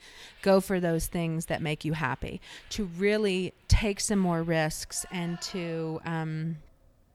go for those things that make you happy, to really take some more risks, and to um,